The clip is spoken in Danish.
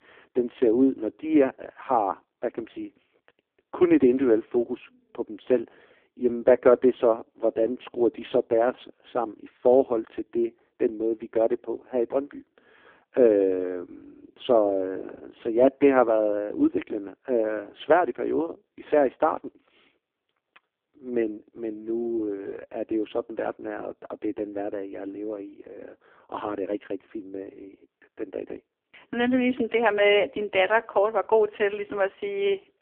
den ser ud når de har, hvad kan man sige, kun et individuelt fokus på dem selv jamen hvad gør det så? Hvordan skruer de så deres sammen i forhold til det, den måde, vi gør det på her i Brøndby? Øh, så, så ja, det har været udviklende svære øh, svært i perioder, især i starten. Men, men nu øh, er det jo sådan, verden er, og det er den hverdag, jeg lever i, øh, og har det rigtig, rigtig fint med i den dag i dag. Nu er du lige sådan det her med, at din datter kort var god til ligesom at sige,